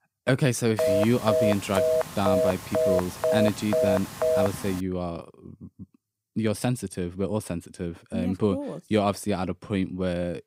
Okay, so if you are being dragged down by people's energy, then I would say you are you're sensitive. We're all sensitive, um, yeah, of but course. you're obviously at a point where